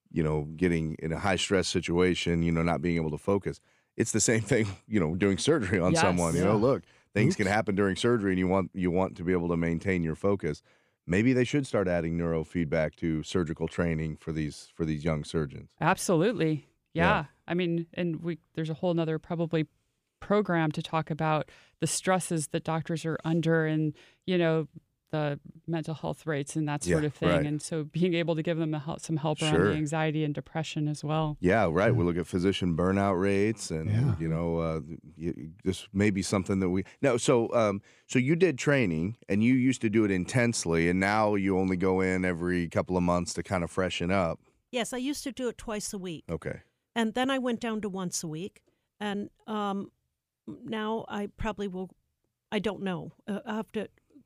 you know, getting in a high stress situation, you know, not being able to focus. It's the same thing, you know doing surgery on yes. someone, you yeah. know, look, things can happen during surgery and you want you want to be able to maintain your focus maybe they should start adding neurofeedback to surgical training for these for these young surgeons absolutely yeah, yeah. i mean and we there's a whole other probably program to talk about the stresses that doctors are under and you know the mental health rates and that sort yeah, of thing, right. and so being able to give them he- some help around sure. the anxiety and depression as well. Yeah, right. Yeah. We look at physician burnout rates, and yeah. you know, uh, you, this may be something that we no. So, um, so you did training, and you used to do it intensely, and now you only go in every couple of months to kind of freshen up. Yes, I used to do it twice a week. Okay, and then I went down to once a week, and um, now I probably will. I don't know. Uh, I have to.